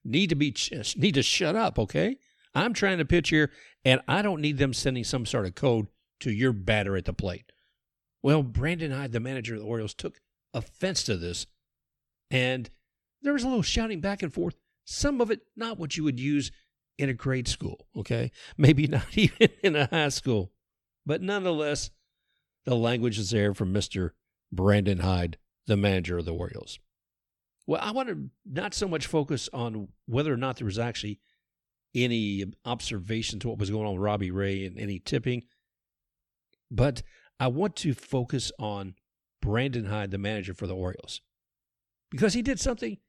need to be ch- need to shut up, okay?" I'm trying to pitch here, and I don't need them sending some sort of code to your batter at the plate. Well, Brandon Hyde, the manager of the Orioles, took offense to this, and there was a little shouting back and forth. Some of it, not what you would use in a grade school, okay? Maybe not even in a high school. But nonetheless, the language is there from Mr. Brandon Hyde, the manager of the Orioles. Well, I want to not so much focus on whether or not there was actually any observation to what was going on with Robbie Ray and any tipping. But I want to focus on Brandon Hyde, the manager for the Orioles. Because he did something